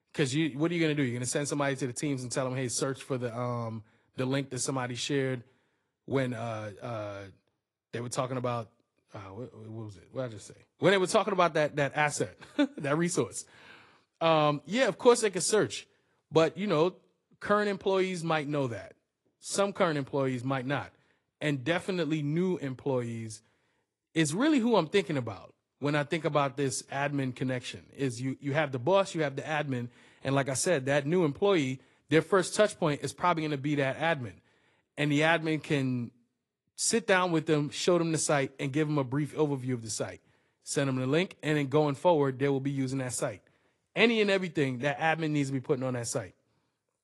because you what are you going to do you're going to send somebody to the teams and tell them hey search for the um the link that somebody shared when uh, uh they were talking about uh, what was it what did i just say when they were talking about that that asset that resource Um, yeah of course they could search but you know current employees might know that some current employees might not and definitely new employees is really who i'm thinking about when i think about this admin connection is you, you have the boss you have the admin and like i said that new employee their first touch point is probably going to be that admin and the admin can sit down with them show them the site and give them a brief overview of the site send them the link and then going forward they will be using that site any and everything that admin needs to be putting on that site